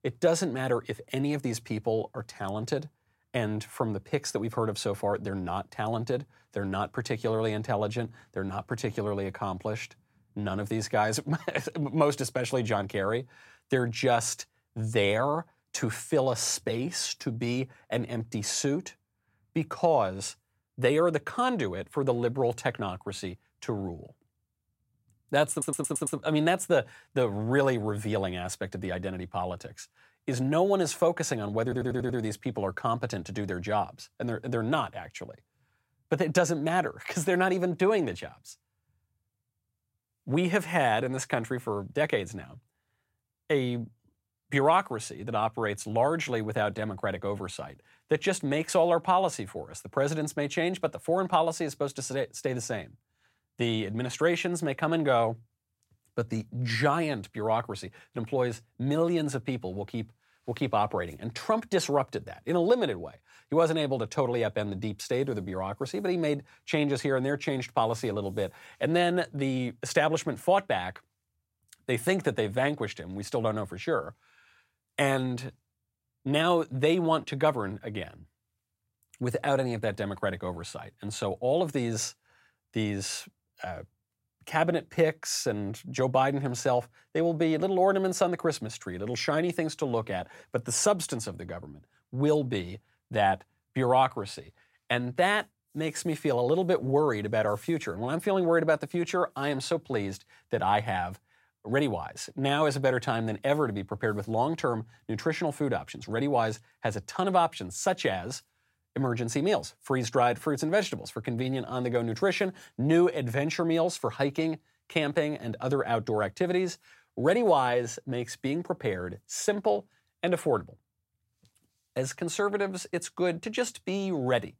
it doesn't matter if any of these people are talented and from the picks that we've heard of so far, they're not talented, they're not particularly intelligent, they're not particularly accomplished. None of these guys, most especially John Kerry, they're just there to fill a space to be an empty suit, because they are the conduit for the liberal technocracy to rule. That's the I mean, that's the, the really revealing aspect of the identity politics is no one is focusing on whether these people are competent to do their jobs, and they're, they're not actually. but it doesn't matter, because they're not even doing the jobs. we have had in this country for decades now a bureaucracy that operates largely without democratic oversight, that just makes all our policy for us. the presidents may change, but the foreign policy is supposed to stay, stay the same. the administrations may come and go, but the giant bureaucracy that employs millions of people will keep will keep operating and trump disrupted that in a limited way he wasn't able to totally upend the deep state or the bureaucracy but he made changes here and there changed policy a little bit and then the establishment fought back they think that they vanquished him we still don't know for sure and now they want to govern again without any of that democratic oversight and so all of these these uh, Cabinet picks and Joe Biden himself, they will be little ornaments on the Christmas tree, little shiny things to look at. But the substance of the government will be that bureaucracy. And that makes me feel a little bit worried about our future. And when I'm feeling worried about the future, I am so pleased that I have ReadyWise. Now is a better time than ever to be prepared with long term nutritional food options. ReadyWise has a ton of options, such as emergency meals, freeze-dried fruits and vegetables for convenient on-the-go nutrition, new adventure meals for hiking, camping and other outdoor activities, ReadyWise makes being prepared simple and affordable. As conservatives, it's good to just be ready.